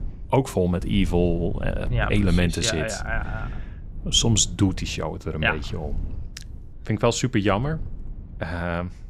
ook vol met evil-elementen uh, ja, ja, zit. Ja, ja, ja. Soms doet die show het er een ja. beetje om. Vind ik wel super jammer. Uh,